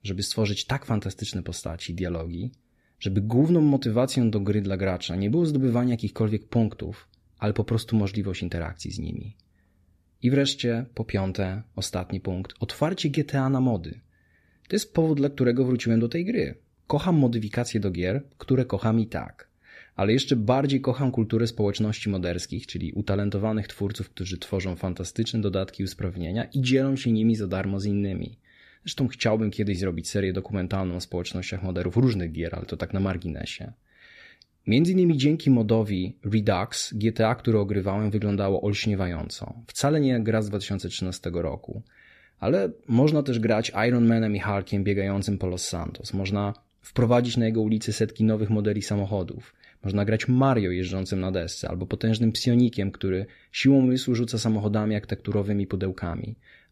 żeby stworzyć tak fantastyczne postaci i dialogi, żeby główną motywacją do gry dla gracza nie było zdobywanie jakichkolwiek punktów, ale po prostu możliwość interakcji z nimi. I wreszcie po piąte, ostatni punkt, otwarcie GTA na mody, to jest powód, dla którego wróciłem do tej gry. Kocham modyfikacje do gier, które kocham i tak. Ale jeszcze bardziej kocham kulturę społeczności moderskich, czyli utalentowanych twórców, którzy tworzą fantastyczne dodatki i usprawnienia i dzielą się nimi za darmo z innymi. Zresztą chciałbym kiedyś zrobić serię dokumentalną o społecznościach moderów różnych gier, ale to tak na marginesie. Między innymi dzięki modowi Redux, GTA, który ogrywałem, wyglądało olśniewająco. Wcale nie jak gra z 2013 roku. Ale można też grać Iron Manem i Hulkiem biegającym po Los Santos. Można... Wprowadzić na jego ulicy setki nowych modeli samochodów. Można grać Mario jeżdżącym na desce, albo potężnym psionikiem, który siłą umysłu rzuca samochodami jak tekturowymi pudełkami.